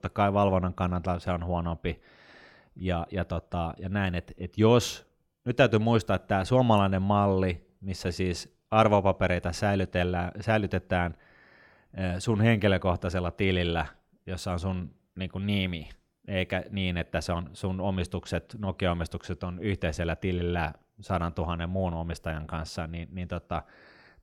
kai valvonnan kannalta se on huonompi ja, ja, tota, ja näin, että, että jos nyt täytyy muistaa, että tämä suomalainen malli, missä siis arvopapereita säilytetään sun henkilökohtaisella tilillä, jossa on sun niin kuin nimi, eikä niin, että se on sun omistukset, Nokia-omistukset on yhteisellä tilillä sadan tuhannen muun omistajan kanssa, niin, niin tota,